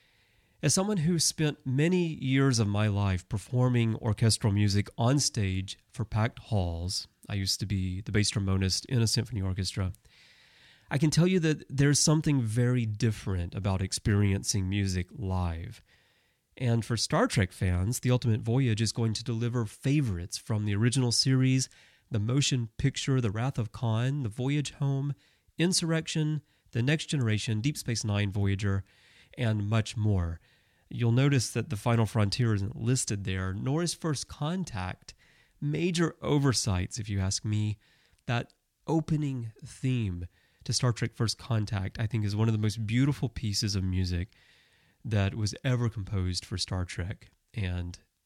As someone who spent many years of my life performing orchestral music on stage for packed halls, I used to be the bass trombonist in a symphony orchestra, I can tell you that there's something very different about experiencing music live. And for Star Trek fans, The Ultimate Voyage is going to deliver favorites from the original series... The motion picture, The Wrath of Khan, The Voyage Home, Insurrection, The Next Generation, Deep Space Nine Voyager, and much more. You'll notice that The Final Frontier isn't listed there, nor is First Contact. Major oversights, if you ask me. That opening theme to Star Trek First Contact, I think, is one of the most beautiful pieces of music that was ever composed for Star Trek. And